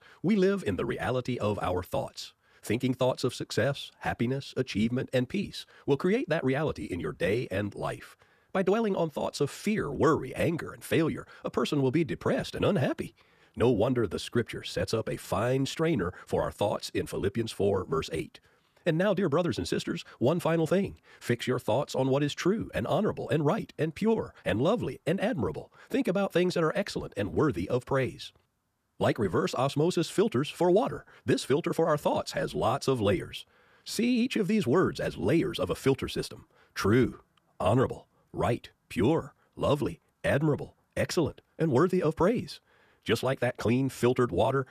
we live in the reality of our thoughts. Thinking thoughts of success, happiness, achievement, and peace will create that reality in your day and life. By dwelling on thoughts of fear, worry, anger, and failure, a person will be depressed and unhappy. No wonder the Scripture sets up a fine strainer for our thoughts in Philippians 4, verse 8. And now, dear brothers and sisters, one final thing. Fix your thoughts on what is true and honorable and right and pure and lovely and admirable. Think about things that are excellent and worthy of praise. Like reverse osmosis filters for water, this filter for our thoughts has lots of layers. See each of these words as layers of a filter system true, honorable, right, pure, lovely, admirable, excellent, and worthy of praise. Just like that clean, filtered water,